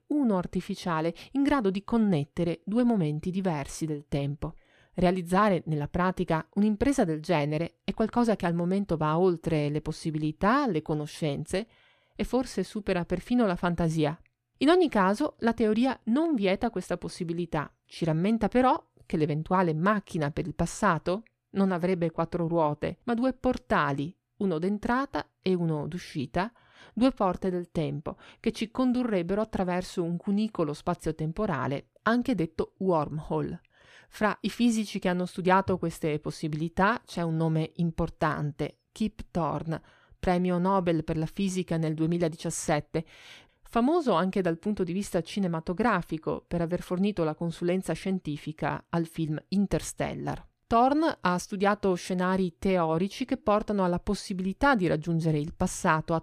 uno artificiale in grado di connettere due momenti diversi del tempo. Realizzare nella pratica un'impresa del genere è qualcosa che al momento va oltre le possibilità, le conoscenze e forse supera perfino la fantasia. In ogni caso, la teoria non vieta questa possibilità, ci rammenta però che l'eventuale macchina per il passato. Non avrebbe quattro ruote, ma due portali, uno d'entrata e uno d'uscita, due porte del tempo che ci condurrebbero attraverso un cunicolo spazio-temporale, anche detto wormhole. Fra i fisici che hanno studiato queste possibilità c'è un nome importante, Kip Thorne, premio Nobel per la fisica nel 2017, famoso anche dal punto di vista cinematografico per aver fornito la consulenza scientifica al film Interstellar. Thorn ha studiato scenari teorici che portano alla possibilità di raggiungere il passato